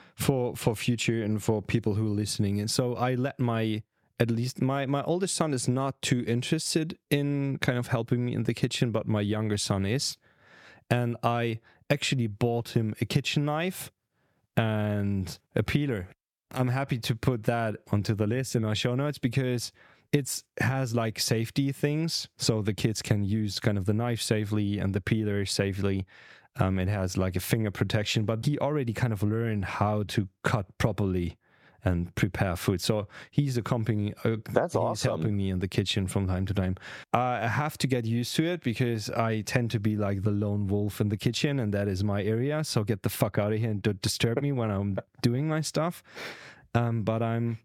for, for future and for people who are listening, and so I let my, at least my, my oldest son is not too interested in kind of helping me in the kitchen, but my younger son is. And I actually bought him a kitchen knife and a peeler. I'm happy to put that onto the list in our show notes because it has like safety things, so the kids can use kind of the knife safely and the peeler safely. Um, it has like a finger protection. But he already kind of learned how to cut properly and prepare food, so he's accompanying. Uh, That's he's awesome. He's helping me in the kitchen from time to time. Uh, I have to get used to it because I tend to be like the lone wolf in the kitchen, and that is my area. So get the fuck out of here and don't disturb me when I'm doing my stuff um but i'm